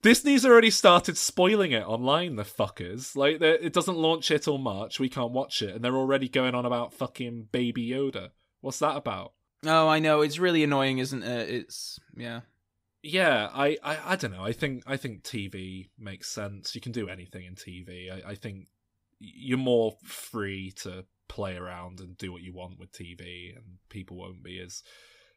Disney's already started spoiling it online, the fuckers. Like, it doesn't launch it till March. We can't watch it. And they're already going on about fucking Baby Yoda. What's that about? Oh, I know. It's really annoying, isn't it? It's. Yeah. Yeah, I, I, I don't know. I think, I think TV makes sense. You can do anything in TV. I, I think you're more free to play around and do what you want with TV. And people won't be as